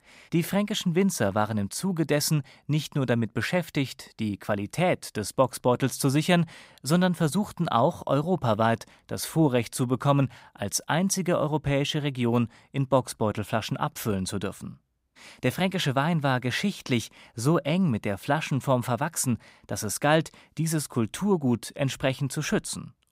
Die fränkischen Winzer waren im Zuge dessen nicht nur damit beschäftigt, die Qualität des Boxbeutels zu sichern, sondern versuchten auch europaweit das Vorrecht zu bekommen, als einzige europäische Region in Boxbeutelflaschen abfüllen zu dürfen. Der fränkische Wein war geschichtlich so eng mit der Flaschenform verwachsen, dass es galt, dieses Kulturgut entsprechend zu schützen